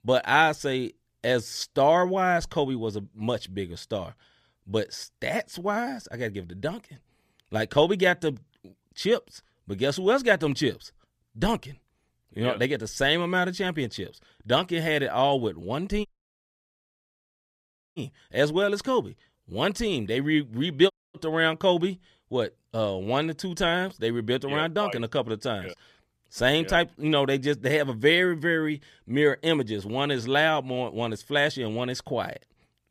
but i say as star wise kobe was a much bigger star but stats wise i gotta give it to duncan like kobe got the chips but guess who else got them chips Duncan, you know yeah. they get the same amount of championships. Duncan had it all with one team, as well as Kobe. One team they re- rebuilt around Kobe. What uh one to two times they rebuilt around yeah, Duncan right. a couple of times. Yeah. Same yeah. type, you know. They just they have a very very mirror images. One is loud, more one is flashy, and one is quiet